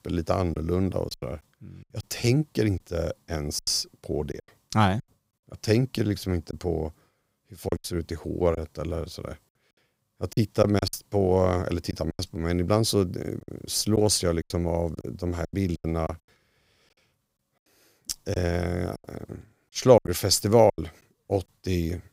lite annorlunda och sådär. Mm. Jag tänker inte ens på det. Nej. Jag tänker liksom inte på hur folk ser ut i håret eller sådär. Jag tittar mest på, eller tittar mest på, mig, men ibland så slås jag liksom av de här bilderna. Eh, Slagerfestival